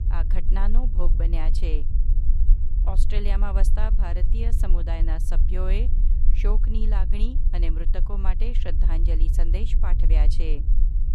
ઘટનાનો ભોગ બન્યા છે ઓસ્ટ્રેલિયામાં વસતા ભારતીય સમુદાયના સભ્યોએ શોકની લાગણી અને મૃતકો માટે શ્રદ્ધાંજલિ સંદેશ પાઠવ્યા છે